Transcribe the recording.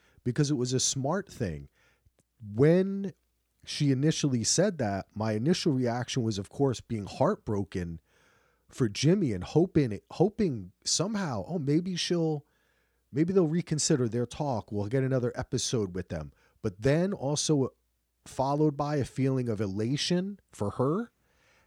because it was a smart thing. When, she initially said that my initial reaction was, of course, being heartbroken for Jimmy and hoping, hoping somehow, oh, maybe she'll, maybe they'll reconsider their talk. We'll get another episode with them. But then also followed by a feeling of elation for her